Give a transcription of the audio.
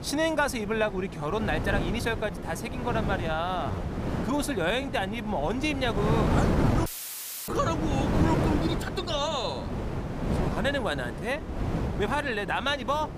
신행 혼여 가서 입으려고 우리 결혼 날짜랑 이니셜까지 다 새긴 거란 말이야. 그 옷을 여행 때안 입으면 언제 입냐고. 아, 그러면 어떡하라고. 그럴 거면 미리 찾든가. 지금 화내는 거야 나한테? 왜 화를 내? 나만 입어?